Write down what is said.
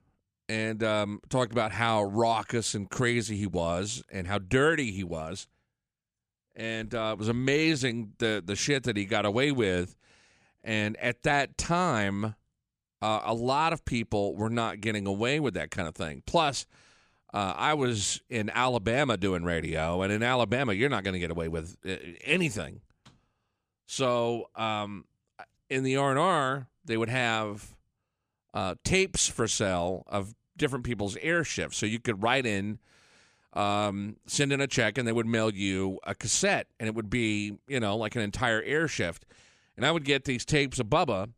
and um, talked about how raucous and crazy he was and how dirty he was. And uh, it was amazing the, the shit that he got away with. And at that time, uh, a lot of people were not getting away with that kind of thing. Plus,. Uh, i was in alabama doing radio and in alabama you're not going to get away with anything so um, in the r&r they would have uh, tapes for sale of different people's airshifts so you could write in um, send in a check and they would mail you a cassette and it would be you know like an entire airshift and i would get these tapes of bubba